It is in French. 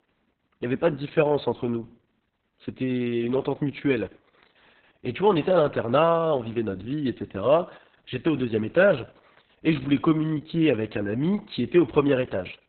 Il n'y avait pas de différence entre nous. C'était une entente mutuelle. Et tu vois, on était à l'internat, on vivait notre vie, etc. J'étais au deuxième étage et je voulais communiquer avec un ami qui était au premier étage.